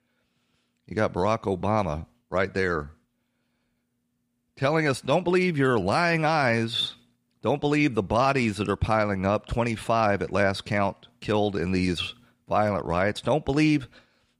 You got Barack Obama right there telling us don't believe your lying eyes. Don't believe the bodies that are piling up 25 at last count killed in these violent riots. Don't believe